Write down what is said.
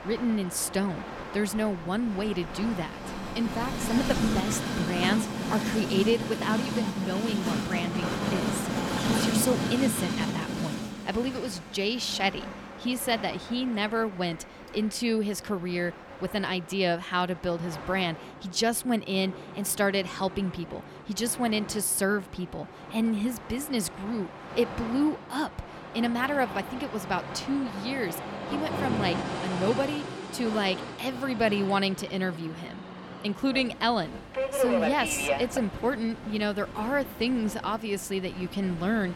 written in stone. There's no one way to do that. In fact, some of the best brands are created without even knowing what branding is. Because you're so innocent at that point. I believe it was Jay Shetty. He said that he never went into his career with an idea of how to build his brand. He just went in and started helping people. He just went in to serve people and his business grew. It blew up. In a matter of, I think it was about two years, he went from like a nobody to like everybody wanting to interview him, including Ellen. So, yes, it's important. You know, there are things obviously that you can learn,